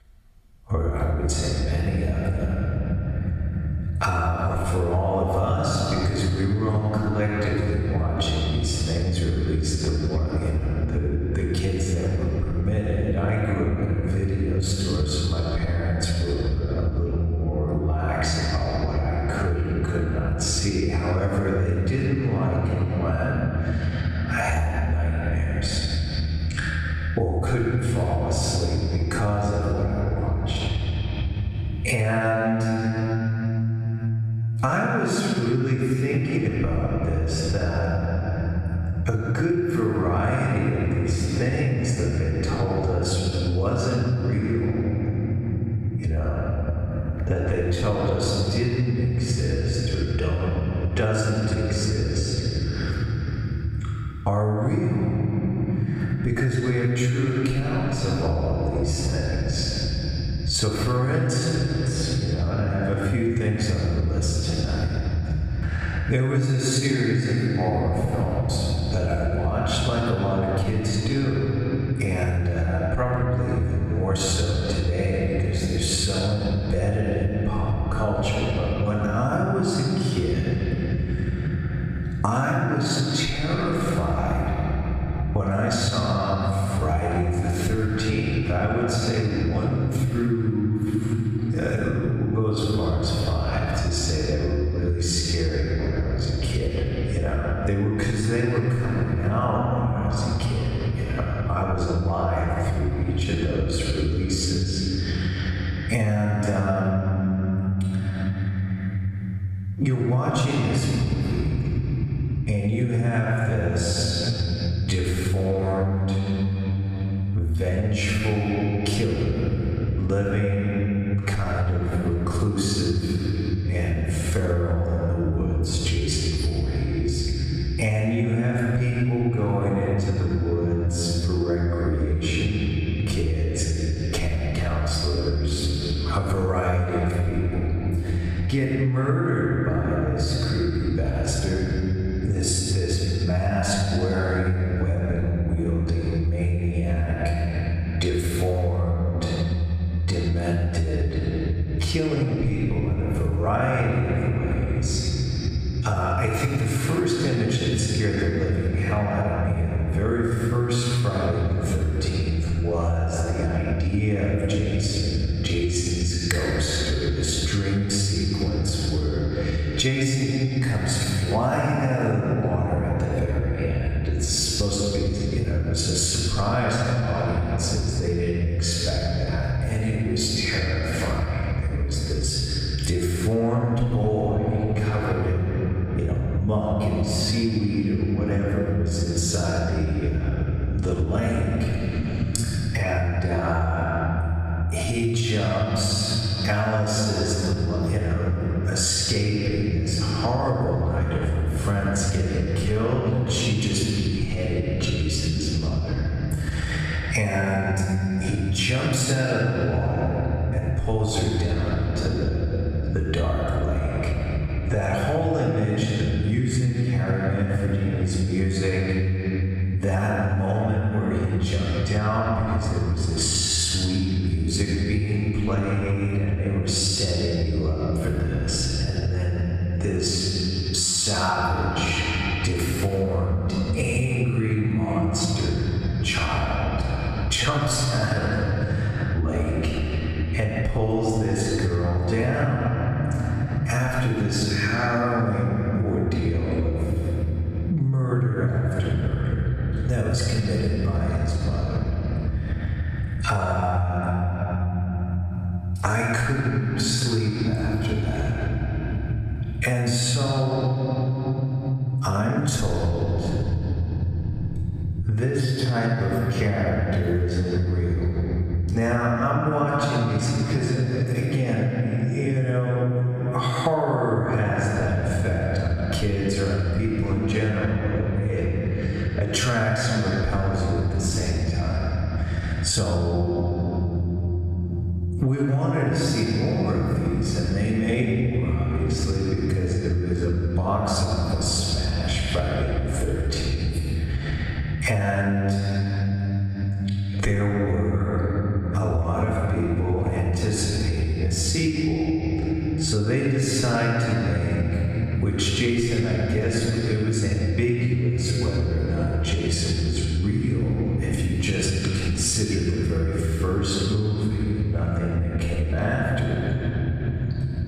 or i would say many of them uh, or, for all of us, because we were all collectively watching these things, or at least the one you know the the kids that were permitted, I grew up in a video store, so my parents were a little more lax about what I could and could not see. However, they didn't like it when I had nightmares or couldn't fall asleep because of what I watched, and I was really thinking about this that a good variety of these things that they told us wasn't real, you know that they told us didn't exist or don't doesn't exist are real because we have true accounts of all of these things so for instance you know and i have a few things on the list tonight there was a series of horror films that i watched like a lot of kids do and uh, probably even more so today because they're so embedded in pop culture but when i was a kid i was terrified when i saw friday the 13th i would say one through we'll go as far as five to say they were really scary when i was a kid you know they were because they were coming out when i was a kid you know i was alive through each of those releases and um, you're watching this movie and you have this deformed vengeful killer living kind of reclusive and feral in the woods jason Voorhees and you have people going into the woods for recreation kids camp counselors a variety of people get murdered by this creepy bastard this this mask wearing weapon wielding maniac deformed demented killing people in a variety of ways uh, I think the first image that scared the living hell out of me on the very first Friday the 13th was the idea of Jason or Jason's ghost or this dream sequence where Jason comes flying out of the water at the very end. It's supposed to be, you know, it was a surprise to audiences. They didn't expect that. And it was terrifying. There was this deformed boy covered in, you know, muck and seaweed or whatever was inside the, uh, the lake. And, uh, he jumps alice is the you know escaping this horrible night of her friends getting killed and she just beheaded jason's mother and he jumps out of the water and pulls her down into the the dark lake that whole image the music harry manfredini's music that moment where he jumped out because there was this sweet music being played and they were setting you up for this and then this savage deformed angry monster child jumps out of the lake and pulls this girl down after this harrowing ordeal of murder after murder that was committed by his mother uh, I couldn't sleep after that, and so I'm told this type of character isn't real now. I'm watching these because again, you know horror has that effect on kids or on people in general it it attracts and repels you at the same time, so we wanted to see more of these and they made more obviously because it was a box office smash friday the 13th and there were a lot of people anticipating a sequel so they decide to make which jason i guess it was ambiguous whether or not jason was real if you just consider the very first movie and nothing that came after it